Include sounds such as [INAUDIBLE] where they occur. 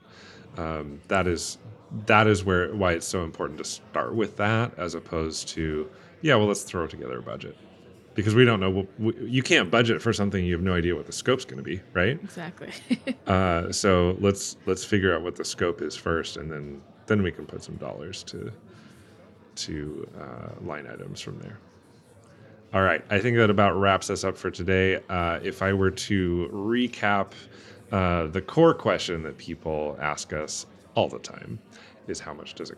um, is—that is where why it's so important to start with that as opposed to yeah, well, let's throw together a budget because we don't know we, you can't budget for something you have no idea what the scope's going to be, right? Exactly. [LAUGHS] uh, so let's let's figure out what the scope is first, and then then we can put some dollars to to uh, line items from there. All right, I think that about wraps us up for today. Uh, if I were to recap uh, the core question that people ask us all the time, is how much does